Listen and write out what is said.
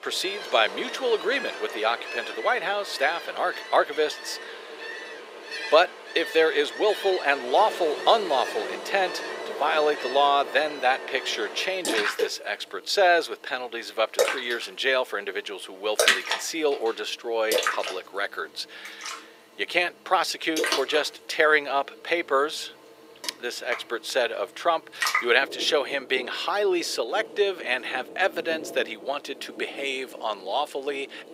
proceeds by mutual agreement with the occupant of the white house staff and arch- archivists but if there is willful and lawful unlawful intent to violate the law then that picture changes this expert says with penalties of up to 3 years in jail for individuals who willfully conceal or destroy public records. You can't prosecute for just tearing up papers this expert said of Trump you would have to show him being highly selective and have evidence that he wanted to behave unlawfully